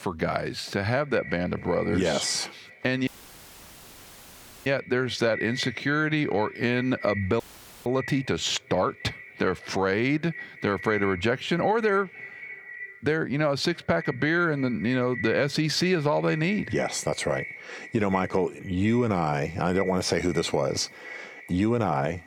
for guys to have that band of brothers, yes and yet there's that insecurity or inability to start they're afraid they're afraid of rejection or they're, they're you know a six-pack of beer and the you know the sec is all they need yes that's right you know michael you and i i don't want to say who this was you and i